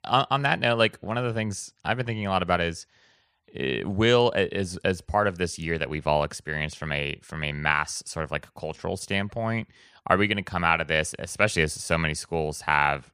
uh, on that note like one of the things i've been thinking a lot about is uh, will is as, as part of this year that we've all experienced from a from a mass sort of like a cultural standpoint are we going to come out of this especially as so many schools have